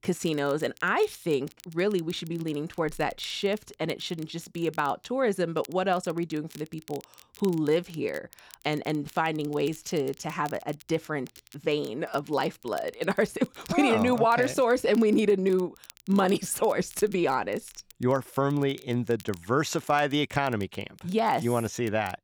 casinos, and I think really we should be leaning towards that shift. And it shouldn't just be about tourism, but what else are we doing for the people who live here? And and finding ways to to have a, a different vein of lifeblood in our city. We need oh, a new okay. water source, and we need a new. Money source, to be honest, you are firmly in the diversify the economy camp. Yes, you want to see that?